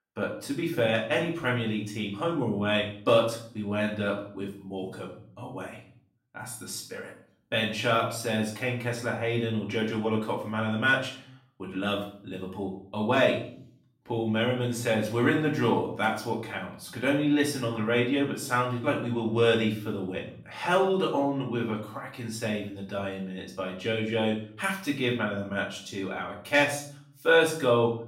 But to be fair, any Premier League team, home or away, but we wind up with Morecambe away. That's the spirit. Ben Sharp says, Kane Kessler Hayden or Jojo Wallacott for Man of the Match would love Liverpool away. Paul Merriman says, We're in the draw. That's what counts. Could only listen on the radio, but sounded like we were worthy for the win. Held on with a cracking save in the dying minutes by Jojo. Have to give Man of the Match to our Kess. First goal.